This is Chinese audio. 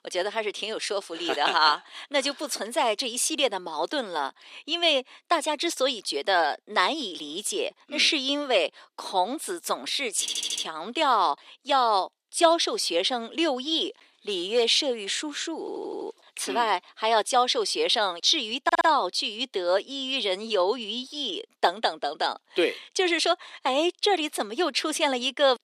我觉得还是挺有说服力的哈。那就不存在这一系列的矛盾了，因为大家之所以觉得难以理解，那、嗯、是因为孔子总是强调要。教授学生六艺，礼乐射御书数。此外，还要教授学生至于道，据于德，依于仁，游于义，等等等等。对，就是说，哎，这里怎么又出现了一个